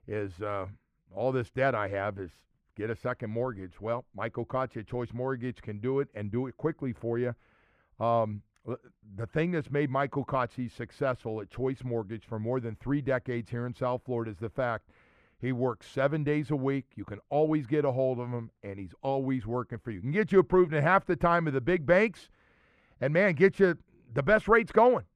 is uh, all this debt I have is get a second mortgage. Well, Michael Kotze at Choice Mortgage can do it and do it quickly for you. Um, the thing that's made Michael Kotze successful at Choice Mortgage for more than three decades here in South Florida is the fact he works seven days a week. You can always get a hold of him, and he's always working for you. He can get you approved in half the time of the big banks, and man, get you. The best rates going.